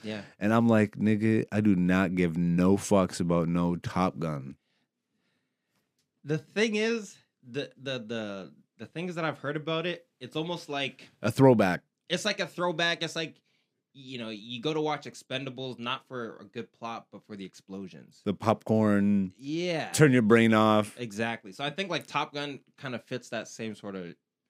And I'm like, "Nigga, I do not give no fucks about no Top Gun." The thing is, the the the the things that I've heard about it, it's almost like a throwback. It's like a throwback. It's like you know, you go to watch Expendables not for a good plot, but for the explosions, the popcorn. Yeah, turn your brain off. Exactly. So I think like Top Gun kind of fits that same sort of.